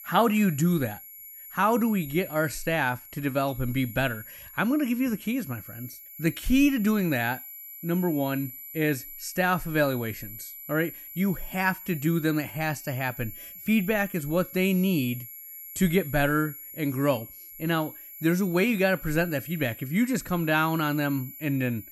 how do you do that? How do we get our staff to develop and be better? I'm going to give you the keys, my friends. The key to doing that, number one, is staff evaluations. All right? You have to do them. It has to happen. Feedback is what they need to get better and grow. And now, there's a way you got to present that feedback. If you just come down on them and then